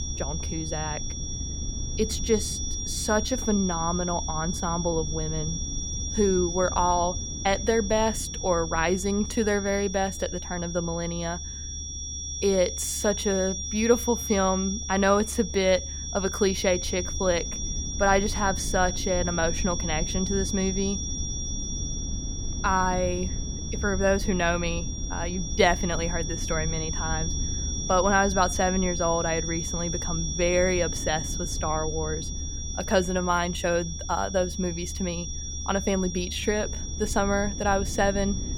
john kuzak it's just such a phenomenal ensemble of women, who were all at their best or rising to their very best at the turn of the millennia. It's such a beautiful film. I know it's a bit of a cliche chick flick, but I just have such an emotional connection to this movie. I, for those who know me, uh, you've definitely heard this story many times. But when I was about seven years old, I had recently become very obsessed with Star Wars. A cousin of mine showed uh, those movies to me on a family beach trip the summer that I was seven.